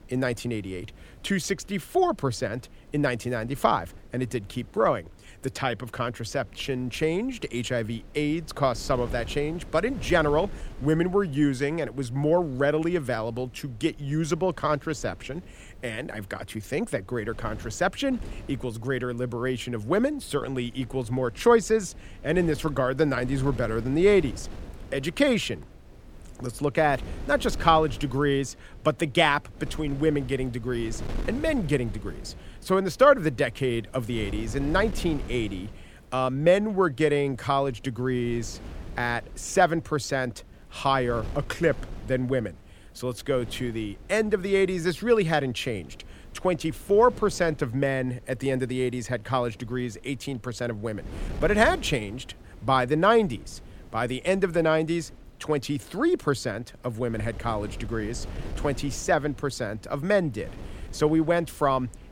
to 64% in 1995, and it did keep growing. The type of contraception changed. HIV/AIDS caused some of that change, but in general, women were using and it was more readily available to get usable contraception. And I've got to think that greater contraception equals greater liberation of women, certainly equals more choices. And in this regard, the 90s were better than the 80s education let's look at not just college degrees but the gap between women getting degrees and men getting degrees so in the start of the decade of the 80s in 1980 uh, men were getting college degrees at 7% higher a clip than women so let's go to the end of the 80s this really hadn't changed 24% of men at the end of the 80s had college degrees 18% of women but it had changed by the 90s by the end of the 90s 23% of women had college degrees 27% of men did so we went from